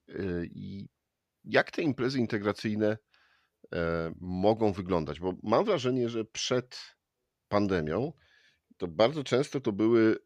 I jak te imprezy integracyjne mogą wyglądać? Bo mam wrażenie, że przed pandemią to bardzo często to były